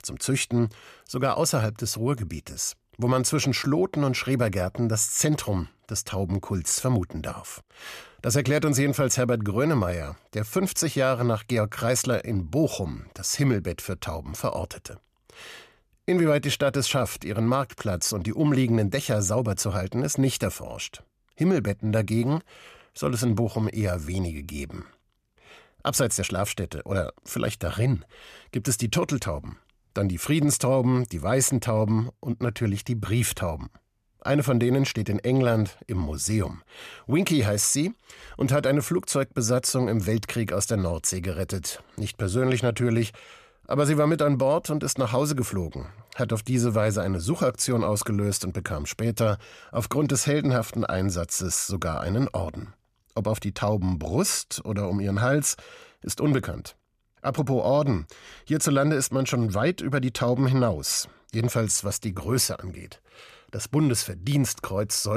zum Züchten, sogar außerhalb des Ruhrgebietes wo man zwischen Schloten und Schrebergärten das Zentrum des Taubenkults vermuten darf. Das erklärt uns jedenfalls Herbert Grönemeyer, der 50 Jahre nach Georg Kreisler in Bochum das Himmelbett für Tauben verortete. Inwieweit die Stadt es schafft, ihren Marktplatz und die umliegenden Dächer sauber zu halten, ist nicht erforscht. Himmelbetten dagegen soll es in Bochum eher wenige geben. Abseits der Schlafstätte oder vielleicht darin gibt es die Turteltauben. Dann die Friedenstauben, die weißen Tauben und natürlich die Brieftauben. Eine von denen steht in England im Museum. Winky heißt sie und hat eine Flugzeugbesatzung im Weltkrieg aus der Nordsee gerettet. Nicht persönlich natürlich, aber sie war mit an Bord und ist nach Hause geflogen, hat auf diese Weise eine Suchaktion ausgelöst und bekam später, aufgrund des heldenhaften Einsatzes, sogar einen Orden. Ob auf die Taubenbrust oder um ihren Hals, ist unbekannt. Apropos Orden, hierzulande ist man schon weit über die Tauben hinaus. Jedenfalls was die Größe angeht. Das Bundesverdienstkreuz